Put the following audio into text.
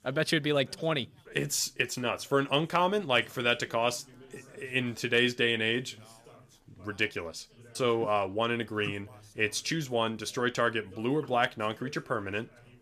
i bet you it'd be like 20 it's it's nuts for an uncommon like for that to cost in today's day and age ridiculous so uh one in a green it's choose one destroy target blue or black non-creature permanent